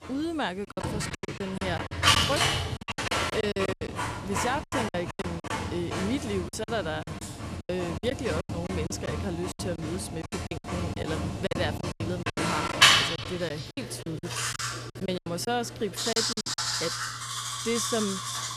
udmærket godt forstå den her frygt, Øh, hvis jeg tænker igennem øh, i mit liv, så er der der øh, virkelig også nogle mennesker, jeg ikke har lyst til at mødes med på bænken eller hvad det er for et billede man nu har. Altså det der er helt tydeligt. Men jeg må så også gribe fat i, at det som